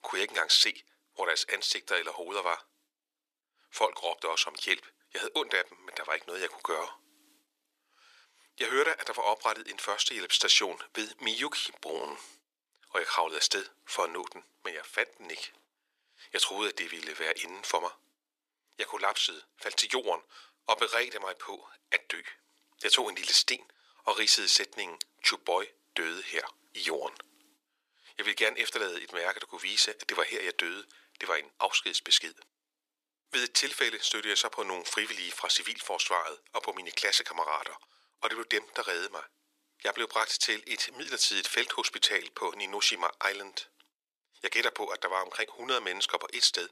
kunne jeg ikke engang se, hvor deres ansigter eller hoveder var. Folk råbte også om hjælp. Jeg havde ondt af dem, men der var ikke noget, jeg kunne gøre. Jeg hørte, at der var oprettet en førstehjælpsstation ved Miyuki-broen, og jeg kravlede afsted for at nå den, men jeg fandt den ikke. Jeg troede, at det ville være inden for mig. Jeg kollapsede, faldt til jorden og beredte mig på at dø. Jeg tog en lille sten og rissede sætningen, ⁇ boy døde her i jorden. Jeg vil gerne efterlade et mærke, der kunne vise, at det var her, jeg døde. Det var en afskedsbesked. Ved et tilfælde støttede jeg så på nogle frivillige fra civilforsvaret og på mine klassekammerater, og det var dem, der reddede mig. Jeg blev bragt til et midlertidigt felthospital på Ninoshima Island. Jeg gætter på, at der var omkring 100 mennesker på et sted,